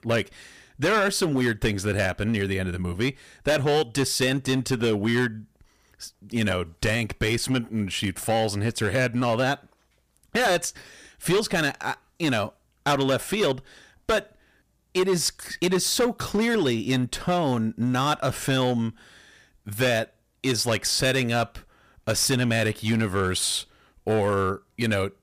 Like there are some weird things that happen near the end of the movie. That whole descent into the weird you know dank basement and she falls and hits her head and all that. Yeah, it's feels kind of you know out of left field, but it is it is so clearly in tone not a film that is like setting up a cinematic universe or you know